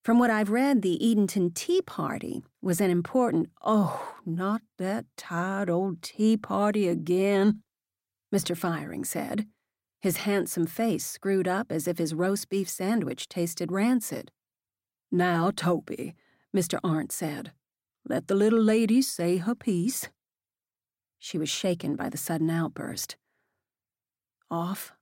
From what I've read, the Edenton Tea Party was an important. Oh, not that tired old tea party again, Mr. Firing said, his handsome face screwed up as if his roast beef sandwich tasted rancid. Now, Toby, Mr. Arndt said, let the little lady say her piece. She was shaken by the sudden outburst. Off